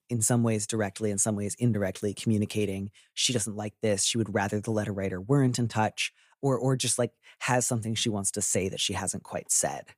in some ways directly in some ways indirectly communicating she doesn't like this she would rather the letter writer weren't in touch or, or just like has something she wants to say that she hasn't quite said.